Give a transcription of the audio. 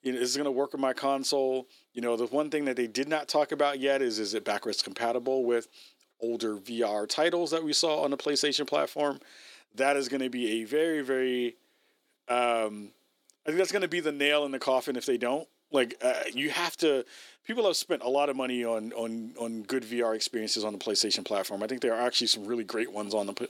You is this going to work with my console? You know, the one thing that they did not talk about yet is is it backwards compatible with older VR titles that we saw on the PlayStation platform. That is going to be a very very um I think that's going to be the nail in the coffin if they don't. Like uh, you have to people have spent a lot of money on on on good VR experiences on the PlayStation platform. I think there are actually some really great ones on the